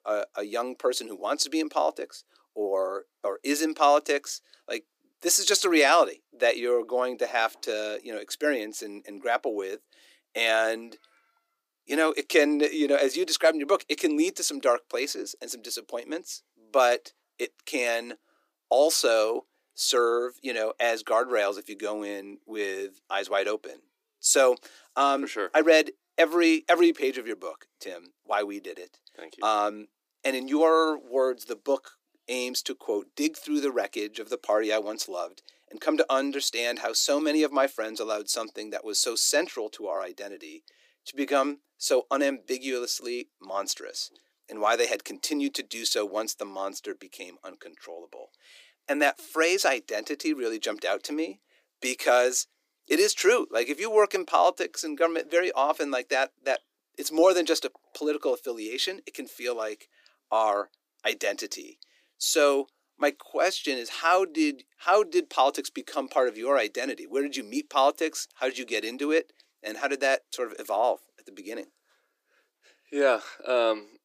a, a young person who wants to be in politics or or is in politics, like this is just a reality that you're going to have to you know experience and, and grapple with, and you know it can you know as you described in your book it can lead to some dark places and some disappointments but it can also serve you know as guardrails if you go in with eyes wide open so um, For sure. i read every every page of your book tim why we did it thank you um, and in your words the book aims to quote dig through the wreckage of the party i once loved and come to understand how so many of my friends allowed something that was so central to our identity to become so unambiguously monstrous and why they had continued to do so once the monster became uncontrollable and that phrase identity really jumped out to me because it is true like if you work in politics and government very often like that that it's more than just a political affiliation it can feel like our identity so my question is how did how did politics become part of your identity where did you meet politics how did you get into it and how did that sort of evolve at the beginning? Yeah, um,